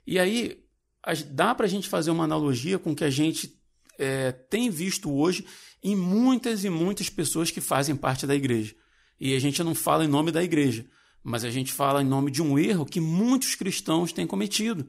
E aí dá para a gente fazer uma analogia com o que a gente é, tem visto hoje em muitas e muitas pessoas que fazem parte da igreja. E a gente não fala em nome da igreja, mas a gente fala em nome de um erro que muitos cristãos têm cometido,